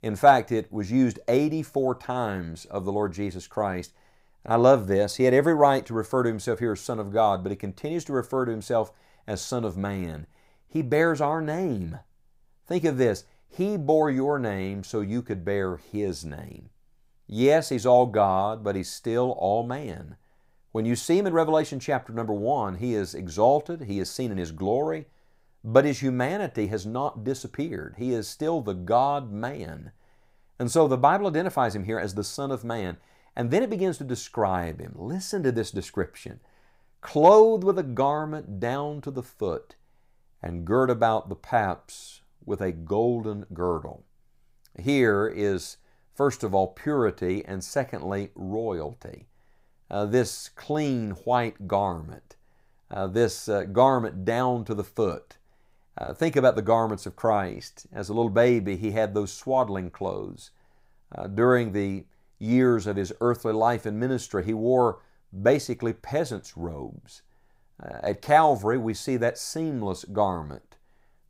In fact, it was used 84 times of the Lord Jesus Christ. And I love this. He had every right to refer to Himself here as Son of God, but He continues to refer to Himself as Son of Man. He bears our name. Think of this. He bore your name so you could bear His name. Yes, He's all God, but He's still all man. When you see Him in Revelation chapter number one, He is exalted. He is seen in His glory. But his humanity has not disappeared. He is still the God man. And so the Bible identifies him here as the Son of Man. And then it begins to describe him. Listen to this description clothed with a garment down to the foot and girt about the paps with a golden girdle. Here is, first of all, purity and secondly, royalty. Uh, this clean white garment, uh, this uh, garment down to the foot. Uh, think about the garments of Christ. As a little baby, he had those swaddling clothes. Uh, during the years of his earthly life and ministry, he wore basically peasant's robes. Uh, at Calvary, we see that seamless garment.